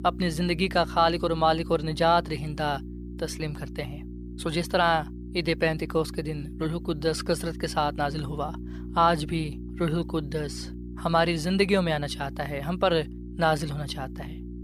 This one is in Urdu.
اپنی زندگی کا خالق اور مالک اور نجات رہندہ تسلیم کرتے ہیں سو جس طرح عید پینت کے دن القدس کثرت کے ساتھ نازل ہوا آج بھی القدس ہماری زندگیوں میں آنا چاہتا ہے ہم پر نازل ہونا چاہتا ہے